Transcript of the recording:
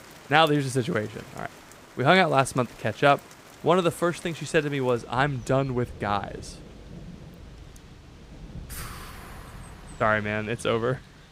now there's the situation all right we hung out last month to catch up one of the first things she said to me was i'm done with guys Sorry, man. It's over.